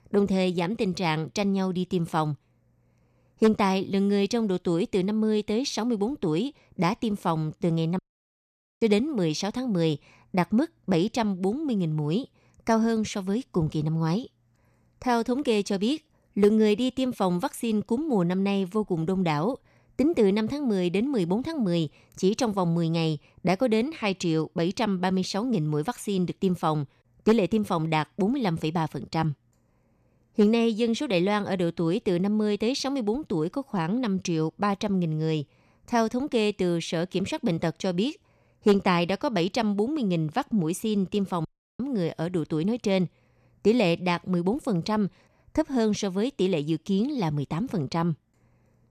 đồng thời giảm tình trạng tranh nhau đi tiêm phòng. Hiện tại, lượng người trong độ tuổi từ 50 tới 64 tuổi đã tiêm phòng từ ngày 5 cho đến 16 tháng 10, đạt mức 740.000 mũi, cao hơn so với cùng kỳ năm ngoái. Theo thống kê cho biết, lượng người đi tiêm phòng vaccine cúm mùa năm nay vô cùng đông đảo. Tính từ 5 tháng 10 đến 14 tháng 10, chỉ trong vòng 10 ngày đã có đến 2.736.000 mũi vaccine được tiêm phòng, tỷ lệ tiêm phòng đạt 45,3%. Hiện nay, dân số Đài Loan ở độ tuổi từ 50 tới 64 tuổi có khoảng 5 triệu 300 nghìn người. Theo thống kê từ Sở Kiểm soát Bệnh tật cho biết, hiện tại đã có 740 nghìn vắc mũi xin tiêm phòng nhóm người ở độ tuổi nói trên. Tỷ lệ đạt 14%, thấp hơn so với tỷ lệ dự kiến là